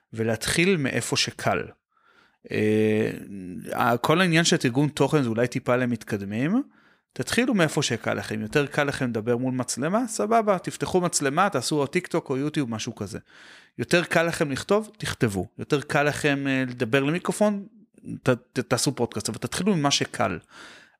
ולהתחיל מאיפה שקל. אה, כל העניין של תרגום תוכן זה אולי טיפה למתקדמים. תתחילו מאיפה שקל לכם, יותר קל לכם לדבר מול מצלמה, סבבה, תפתחו מצלמה, תעשו או טיק טוק או יוטיוב, משהו כזה. יותר קל לכם לכתוב, תכתבו. יותר קל לכם לדבר למיקרופון, ת, תעשו פרודקאסט, אבל תתחילו ממה שקל.